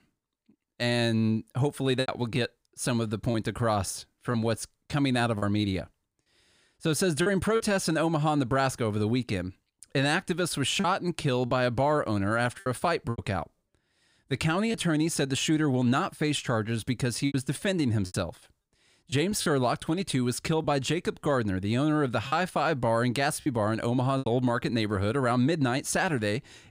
and hopefully that will get some of the point across from what's coming out of our media so it says during protests in omaha nebraska over the weekend an activist was shot and killed by a bar owner after a fight broke out the county attorney said the shooter will not face charges because he was defending himself. James Skerlock, 22, was killed by Jacob Gardner, the owner of the High Five Bar and Gatsby Bar in Omaha's Old Market neighborhood, around midnight Saturday,